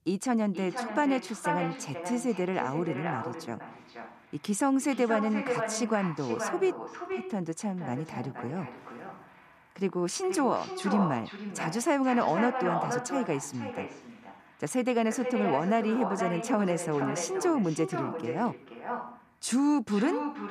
2000년대 초반에 출생한 Z 세대를 아우르는 말이죠. 이 기성 세대와는 가치관도 소비 패턴도 참 많이 다르고요. 그리고 신조어, 줄임말, 자주 사용하는 언어 또한 다소 차이가 있습니다. 세대 간의 소통을 원활히 해보자는 차원에서 오늘 신조어 문제 드릴게요. 주, 불은